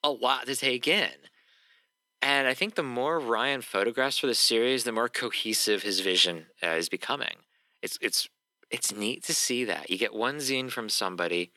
a lot to take in, and I think the more Ryan photographs for the series, the more cohesive his vision uh, is becoming. It's it's it's neat to see that you get one zine from somebody,